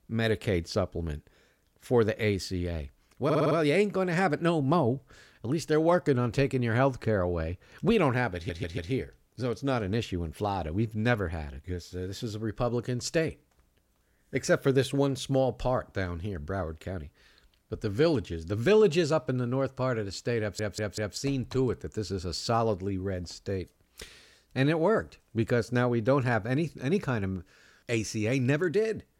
Medicaid supplement for the ACA. Well, you ain't going to have it no mo. At least they're working on taking your health care away. We don't have it here. So it's not an issue in Florida. We've never had it because uh, this is a Republican state. Except for this one small part down here, Broward County, but the villages the villages up in the north part of the state have seen to it that this is a solidly red state, and it worked because now we don't have any any kind of a c a never did,